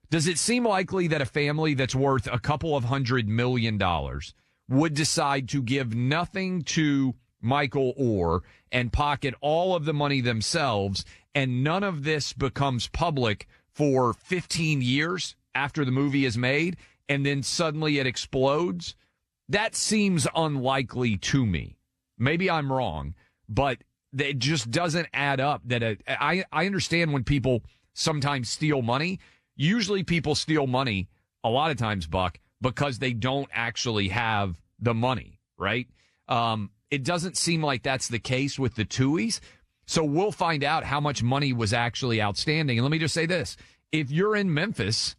Does it seem likely that a family that's worth a couple of hundred million dollars would decide to give nothing to Michael or and pocket all of the money themselves and none of this becomes public for 15 years after the movie is made and then suddenly it explodes? That seems unlikely to me. Maybe I'm wrong, but it just doesn't add up that it, I, I understand when people sometimes steal money. Usually people steal money a lot of times, Buck, because they don't actually have the money, right? Um, it doesn't seem like that's the case with the twoies. So we'll find out how much money was actually outstanding. And let me just say this. If you're in Memphis